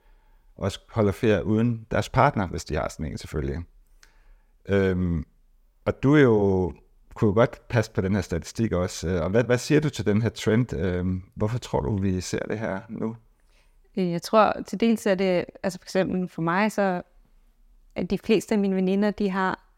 også holder ferie uden deres partner, hvis de har sådan en selvfølgelig. Øhm, og du er jo kunne jo godt passe på den her statistik også. Og hvad, hvad siger du til den her trend? Øhm, hvorfor tror du, vi ser det her nu? Jeg tror til dels, at det altså for eksempel for mig, så at de fleste af mine veninder, de har